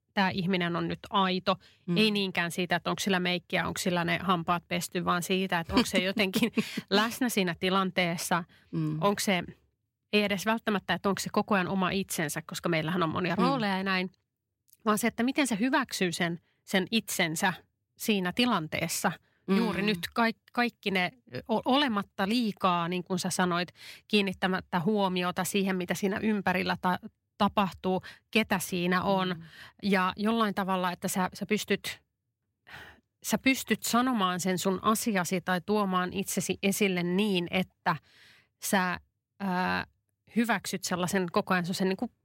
että tämä ihminen on nyt aito, mm. ei niinkään siitä, että onko sillä meikkiä, onko sillä ne hampaat pesty, vaan siitä, että onko se jotenkin läsnä siinä tilanteessa, mm. onko se, ei edes välttämättä, että onko se koko ajan oma itsensä, koska meillähän on monia mm. rooleja ja näin, vaan se, että miten se hyväksyy sen, sen itsensä siinä tilanteessa mm. juuri nyt ka- kaikki ne o- olematta liikaa, niin kuin sä sanoit, kiinnittämättä huomiota siihen, mitä siinä ympärillä ta- Tapahtuu, ketä siinä on mm. ja jollain tavalla, että sä, sä, pystyt, sä pystyt sanomaan sen sun asiasi tai tuomaan itsesi esille niin, että sä ää, hyväksyt sellaisen koko ajan sen niin